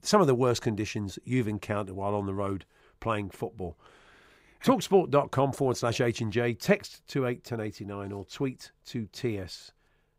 some of the worst conditions you've encountered while on the road playing football. Talksport.com forward slash H and J, text 281089 or tweet to TS.